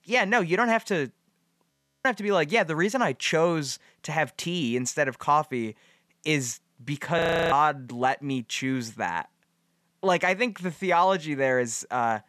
yeah no you don't have to don't have to be like yeah the reason i chose to have tea instead of coffee is because god let me choose that like i think the theology there is uh